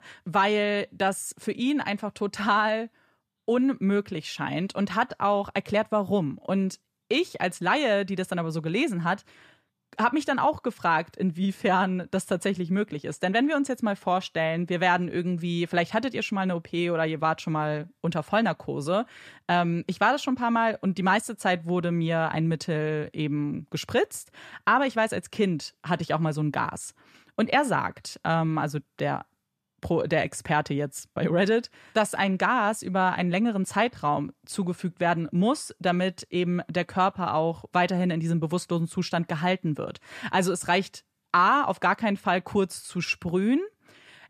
weil das für ihn einfach total unmöglich scheint und hat auch erklärt, warum. Und ich als Laie, die das dann aber so gelesen hat, habe mich dann auch gefragt, inwiefern das tatsächlich möglich ist. Denn wenn wir uns jetzt mal vorstellen, wir werden irgendwie, vielleicht hattet ihr schon mal eine OP oder ihr wart schon mal unter Vollnarkose. Ähm, ich war das schon ein paar Mal und die meiste Zeit wurde mir ein Mittel eben gespritzt. Aber ich weiß, als Kind hatte ich auch mal so ein Gas. Und er sagt, ähm, also der. Pro der Experte jetzt bei Reddit, dass ein Gas über einen längeren Zeitraum zugefügt werden muss, damit eben der Körper auch weiterhin in diesem bewusstlosen Zustand gehalten wird. Also es reicht A, auf gar keinen Fall kurz zu sprühen.